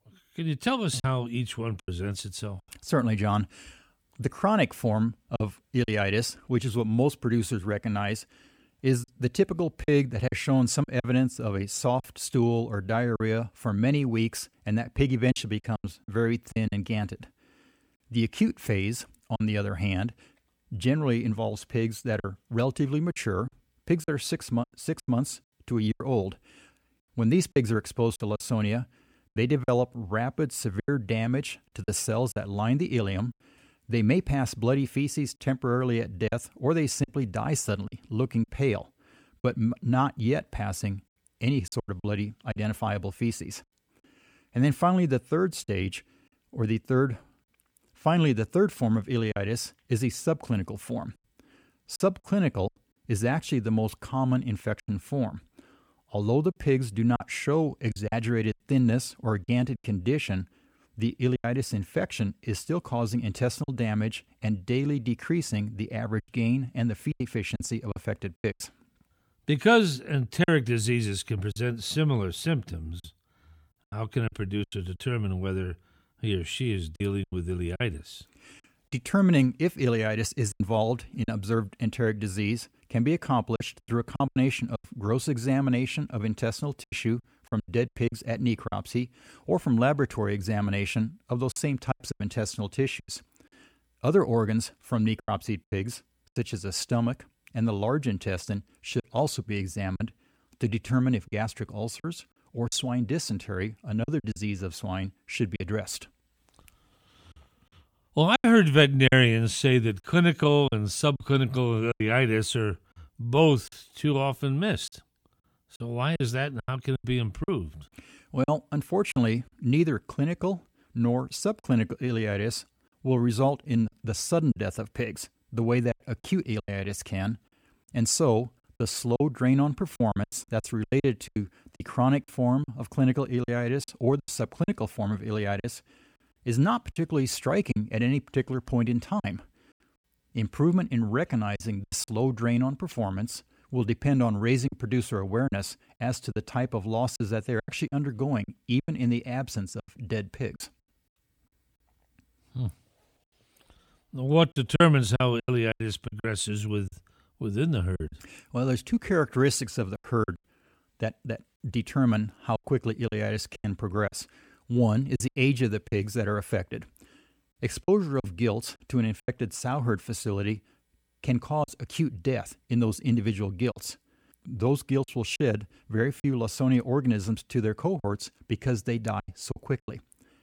can you tell us how each one presents itself? Certainly, John. The chronic form of ileitis, which is what most producers recognize, is the typical pig that has shown some evidence of a soft stool or diarrhea for many weeks, and that pig eventually becomes very thin and ganted. The acute phase, on the other hand, generally involves pigs that are relatively mature, pigs that are six, mu- six months to a year old. When these pigs are exposed to lasonia, they develop rapid, severe damage to the cells that line the ileum. They may pass bloody feces temporarily at death or they simply die suddenly looking pale but m- not yet passing any sort of bloody identifiable feces. And then finally the third stage or the third finally the third form of ileitis is a subclinical form. Subclinical is actually the most common infection form. Although the pigs do not show exaggerated thinness or a ganted condition the ileitis infection is still causing intestinal damage and daily decreasing the average gain and the feed efficiency of affected pigs. Because enteric diseases can present similar symptoms, how can a producer determine whether he or she is dealing with ileitis? Determining if ileitis is involved in observed enteric disease can be accomplished through a combination of gross examination of intestinal tissue from dead pigs at necropsy or from laboratory examination of those same types of intestinal tissues. other organs from necropsied pigs, such as the stomach and the large intestine, should also be examined to determine if gastric ulcers or swine dysentery, another disease of swine, should be addressed. well, i've heard veterinarians say that clinical and subclinical ileitis are. Both too often missed. So, why is that and how can it be improved? Well, unfortunately, neither clinical nor subclinical ileitis will result in the sudden death of pigs the way that acute ileitis can. And so, the slow drain on performance that's related to the chronic form of clinical ileitis or the subclinical form of ileitis is not particularly striking at any particular point in time. Improvement in recognizing this slow drain on performance will depend on raising producer awareness as to the type of losses that they're actually undergoing, even in the absence of dead pigs. Hmm. What determines how ileitis progresses with, within the herd? Well, there's two characteristics of the herd that, that determine how quickly ileitis can progress. One is the age of the pigs that are affected. Exposure of gilts to an infected sow herd facility can cause acute death in those individual gilts. Those gilts will shed very few Lasonia organisms to their cohorts because they die so quickly.